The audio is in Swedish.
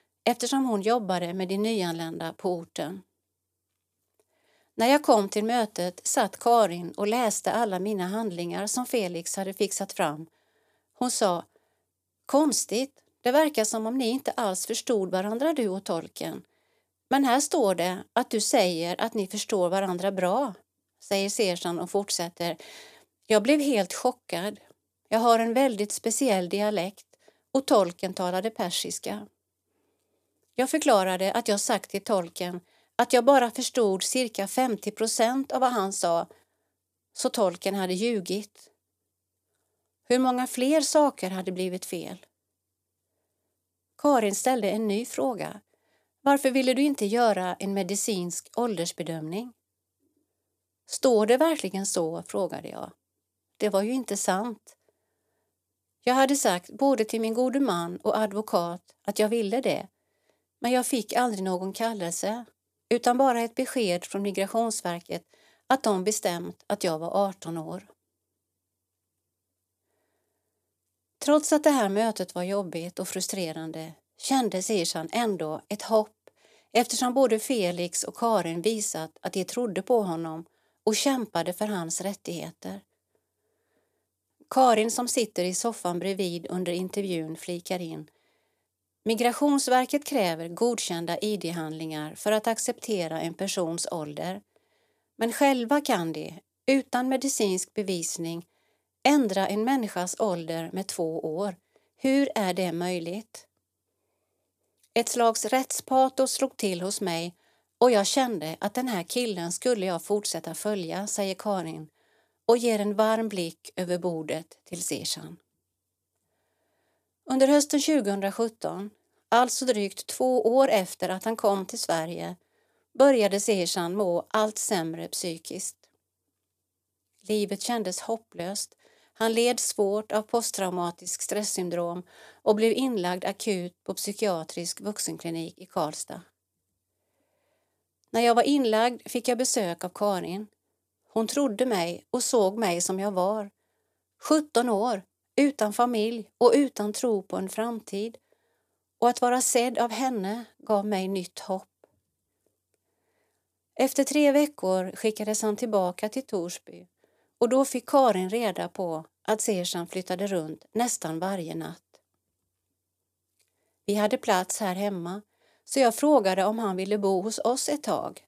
eftersom hon jobbade med de nyanlända på orten. När jag kom till mötet satt Karin och läste alla mina handlingar som Felix hade fixat fram. Hon sa, konstigt, det verkar som om ni inte alls förstod varandra du och tolken. Men här står det att du säger att ni förstår varandra bra, säger Sezan och fortsätter, jag blev helt chockad, jag har en väldigt speciell dialekt och tolken talade persiska. Jag förklarade att jag sagt till tolken att jag bara förstod cirka 50 procent av vad han sa så tolken hade ljugit. Hur många fler saker hade blivit fel? Karin ställde en ny fråga. Varför ville du inte göra en medicinsk åldersbedömning? Står det verkligen så, frågade jag. Det var ju inte sant. Jag hade sagt både till min gode man och advokat att jag ville det, men jag fick aldrig någon kallelse utan bara ett besked från Migrationsverket att de bestämt att jag var 18 år. Trots att det här mötet var jobbigt och frustrerande kände Sishan ändå ett hopp eftersom både Felix och Karin visat att de trodde på honom och kämpade för hans rättigheter. Karin som sitter i soffan bredvid under intervjun flikar in Migrationsverket kräver godkända id-handlingar för att acceptera en persons ålder. Men själva kan de, utan medicinsk bevisning, ändra en människas ålder med två år. Hur är det möjligt? Ett slags rättspatos slog till hos mig och jag kände att den här killen skulle jag fortsätta följa, säger Karin och ger en varm blick över bordet till Seshan. Under hösten 2017, alltså drygt två år efter att han kom till Sverige började Sehersan må allt sämre psykiskt. Livet kändes hopplöst. Han led svårt av posttraumatisk stresssyndrom och blev inlagd akut på psykiatrisk vuxenklinik i Karlstad. När jag var inlagd fick jag besök av Karin. Hon trodde mig och såg mig som jag var. 17 år utan familj och utan tro på en framtid och att vara sedd av henne gav mig nytt hopp. Efter tre veckor skickades han tillbaka till Torsby och då fick Karin reda på att Sersam flyttade runt nästan varje natt. Vi hade plats här hemma så jag frågade om han ville bo hos oss ett tag.